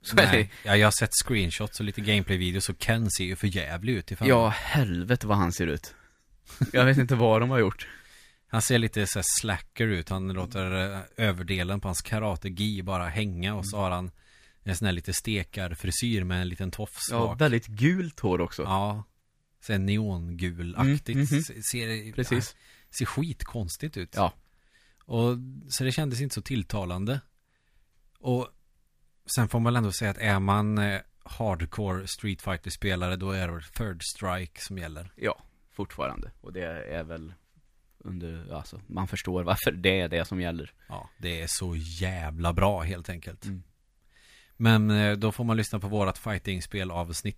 Nej. Hej. Ja, jag har sett screenshots och lite gameplay-videos och Ken se ju förjävlig ut i Femman. Ja, helvetet vad han ser ut. Jag vet inte vad de har gjort. Han ser lite såhär slacker ut. Han låter mm. överdelen på hans karategi bara hänga och mm. så har han en sån här lite stekar-frisyr med en liten tofs bak. Ja, väldigt gult hår också. Ja. sen neongul mm. mm. ser, ser Precis. Ja, ser skitkonstigt ut. Ja. Och så det kändes inte så tilltalande. Och sen får man väl ändå säga att är man hardcore streetfighter-spelare då är det third strike som gäller. Ja, fortfarande. Och det är väl under, alltså, man förstår varför det är det som gäller Ja, det är så jävla bra helt enkelt mm. Men då får man lyssna på vårat fighting spelavsnitt